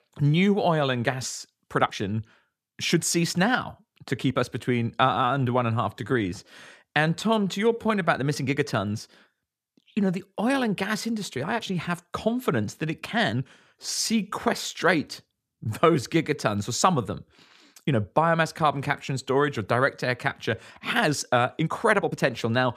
new oil and gas production should cease now to keep us between uh, under one and a half degrees. And Tom, to your point about the missing gigatons. You know, the oil and gas industry, I actually have confidence that it can sequestrate those gigatons or some of them. You know, biomass carbon capture and storage or direct air capture has uh, incredible potential. Now,